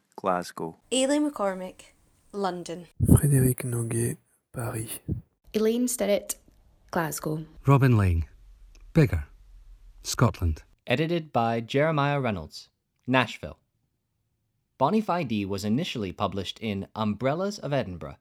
Glasgow. Aileen McCormick, London. Frederic Noguet, Paris. Elaine Stirrett, Glasgow. Robin Ling, Bigger. Scotland. Edited by Jeremiah Reynolds. Nashville. Bonifide was initially published in Umbrellas of Edinburgh,